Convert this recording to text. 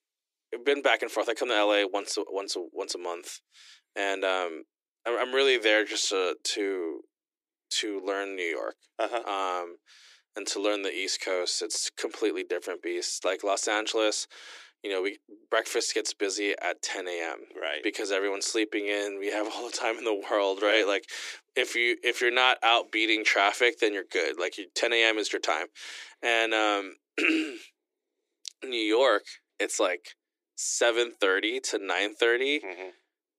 been back and forth. I come to LA once, a, once, a, once a month, and um, I'm really there just to to, to learn New York, uh-huh. um, and to learn the East Coast. It's completely different beast, like Los Angeles. You know, we breakfast gets busy at ten a.m. right because everyone's sleeping in. We have all the time in the world, right? Right. Like, if you if you're not out beating traffic, then you're good. Like, ten a.m. is your time. And um, New York, it's like seven thirty to nine thirty,